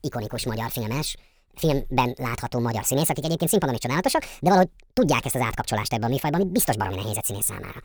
ikonikus, magyar filmes, filmben látható magyar színész, akik egyébként színpadon is csodálatosak, de valahogy tudják ezt az átkapcsolást ebbe a műfajba, ami biztos baromi nehéz színész számára.